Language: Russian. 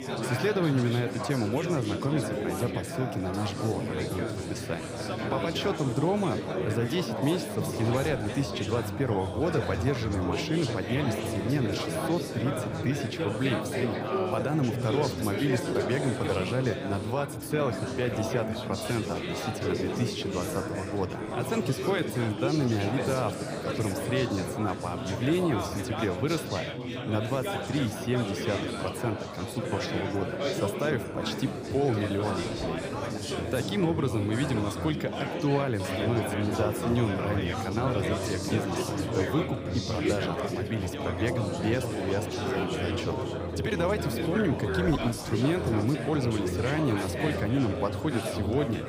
С исследованиями на эту тему можно ознакомиться, пройдя по ссылке на наш блог, она будет в описании. По подсчетам Дрома, за 10 месяцев с января 2021 года поддержанные машины поднялись в цене на 630 тысяч рублей в среднем. По данному второго автомобили с пробегом подорожали на 20,5% относительно 2020 года. Оценки сходятся с данными Авито Авто, по которым средняя цена по объявлениям в сентябре выросла на 23,7% к концу прошлого года, составив почти полмиллиона рублей. Таким образом, мы видим, насколько актуален становится недооцененный ранее канал развития бизнеса. Это выкуп и продажа автомобилей с пробегом без привязки к взаимозачету. Теперь давайте вспомним, какими инструментами мы пользовались ранее, насколько они нам подходят сегодня